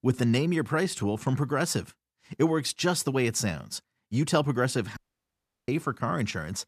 with the Name Your Price tool from Progressive. It works just the way it sounds. You tell Progressive how pay for car insurance,